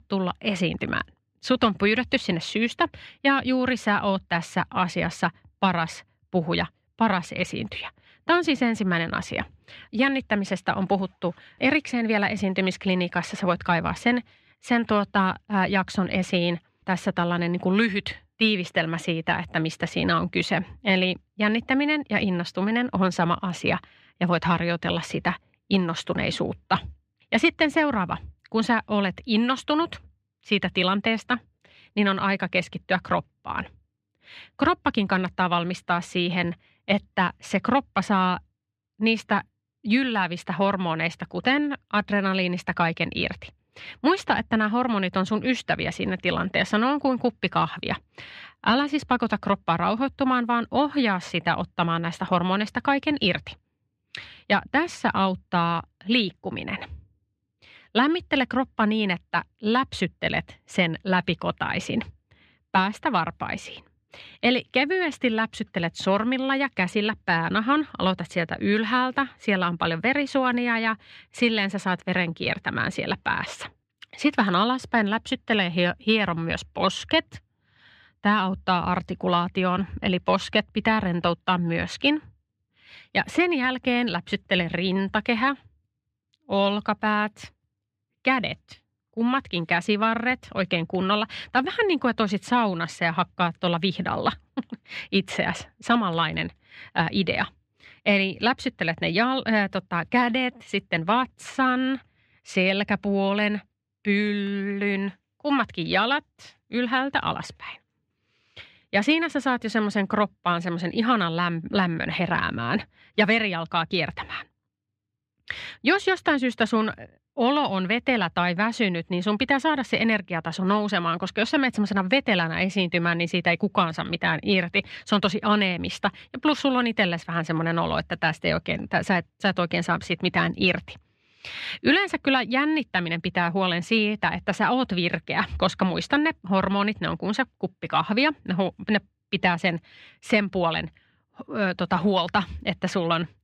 tulla esiintymään. Sut on pyydetty sinne syystä ja juuri sä oot tässä asiassa paras puhuja, paras esiintyjä. Tämä on siis ensimmäinen asia. Jännittämisestä on puhuttu erikseen vielä esiintymisklinikassa. Sä voit kaivaa sen sen tuota, ää, jakson esiin. Tässä tällainen niin kuin lyhyt tiivistelmä siitä, että mistä siinä on kyse. Eli jännittäminen ja innostuminen on sama asia ja voit harjoitella sitä innostuneisuutta. Ja sitten seuraava. Kun sä olet innostunut siitä tilanteesta, niin on aika keskittyä kroppaan. Kroppakin kannattaa valmistaa siihen, että se kroppa saa niistä jylläävistä hormoneista, kuten adrenaliinista, kaiken irti. Muista, että nämä hormonit on sun ystäviä siinä tilanteessa, ne on kuin kuppi kahvia. Älä siis pakota kroppaa rauhoittumaan, vaan ohjaa sitä ottamaan näistä hormoneista kaiken irti. Ja tässä auttaa liikkuminen. Lämmittele kroppa niin, että läpsyttelet sen läpikotaisin. Päästä varpaisiin. Eli kevyesti läpsyttelet sormilla ja käsillä päänahan. Aloitat sieltä ylhäältä. Siellä on paljon verisuonia ja silleen sä saat veren kiertämään siellä päässä. Sitten vähän alaspäin läpsyttelee hieron myös posket. Tämä auttaa artikulaatioon, eli posket pitää rentouttaa myöskin. Ja sen jälkeen läpsyttele rintakehä, olkapäät, kädet. Kummatkin käsivarret oikein kunnolla. tai vähän niin kuin, että saunassa ja hakkaat tuolla vihdalla itseäsi. Samanlainen idea. Eli läpsyttelet ne jal, äh, tota, kädet, sitten vatsan, selkäpuolen, pyllyn, kummatkin jalat ylhäältä alaspäin. Ja siinä sä saat jo semmoisen kroppaan, semmoisen ihanan lämmön heräämään. Ja veri alkaa kiertämään. Jos jostain syystä sun olo on vetelä tai väsynyt, niin sun pitää saada se energiataso nousemaan, koska jos sä menet vetelänä esiintymään, niin siitä ei kukaan saa mitään irti. Se on tosi aneemista. Ja plus sulla on itsellesi vähän semmoinen olo, että tästä ei oikein, tä- sä, et, sä, et, oikein saa siitä mitään irti. Yleensä kyllä jännittäminen pitää huolen siitä, että sä oot virkeä, koska muistan ne hormonit, ne on kuin se kuppikahvia, ne, hu- ne pitää sen, sen puolen Tuota huolta, että sulla on,